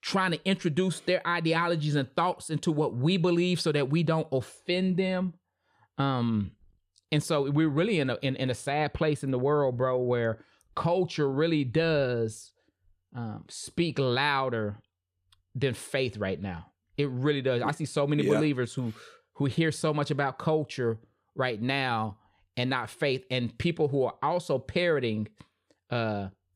trying to introduce their ideologies and thoughts into what we believe, so that we don't offend them. Um, and so we're really in, a, in in a sad place in the world, bro, where culture really does um, speak louder than faith right now. It really does. I see so many yeah. believers who who hear so much about culture right now. And not faith, and people who are also parroting uh,